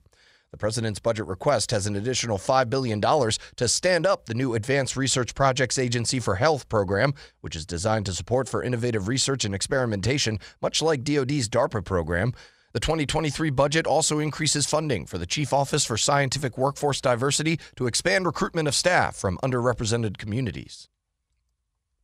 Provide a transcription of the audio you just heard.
The president's budget request has an additional 5 billion dollars to stand up the new Advanced Research Projects Agency for Health program, which is designed to support for innovative research and experimentation much like DOD's DARPA program. The 2023 budget also increases funding for the Chief Office for Scientific Workforce Diversity to expand recruitment of staff from underrepresented communities.